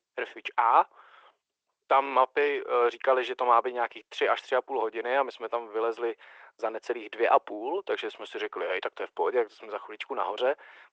Refuge A tam mapy říkali, že to má být nějakých 3 až 3,5 půl hodiny a my jsme tam vylezli za necelých dvě a půl, takže jsme si řekli, hej, tak to je v pohodě, tak to jsme za chviličku nahoře,